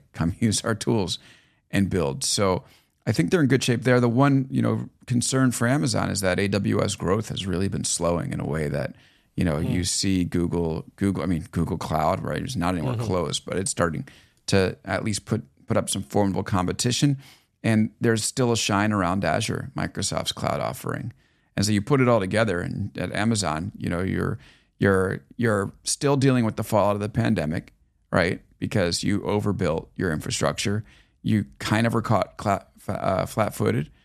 come use our tools and build. So, I think they're in good shape there. The one, you know, concern for Amazon is that AWS growth has really been slowing in a way that, you know, hmm. you see Google, Google, I mean Google Cloud, right, is not anywhere yeah, close, no. but it's starting to at least put, put up some formidable competition. And there's still a shine around Azure, Microsoft's cloud offering. And so you put it all together, and at Amazon, you know, you're you're you're still dealing with the fallout of the pandemic, right? Because you overbuilt your infrastructure, you kind of are caught. Clou- uh, flat-footed